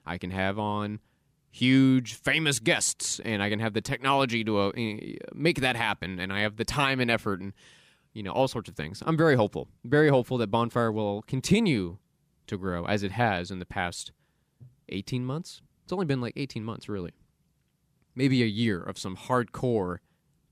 I can have on huge, famous guests, and I can have the technology to make that happen. And I have the time and effort and, you know, all sorts of things. I'm very hopeful. Very hopeful that Bonfire will continue to grow as it has in the past 18 months. It's only been like 18 months, really. Maybe a year of some hardcore